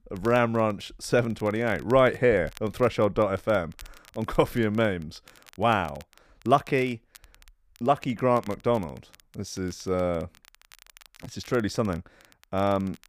of Ram Ranch Seven Twenty Eight right here on Threshold.fm on Coffee and Memes. Wow, lucky, lucky Grant McDonald. This is uh, this is truly something. Um,